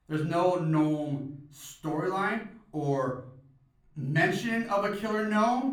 there's no gnome storyline or mention of a killer gnome.